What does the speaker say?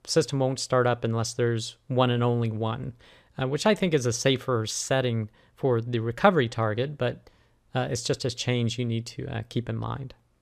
system won't start up unless there's one and only one uh, which i think is a safer setting for the recovery target, but uh, it's just a change you need to uh, keep in mind.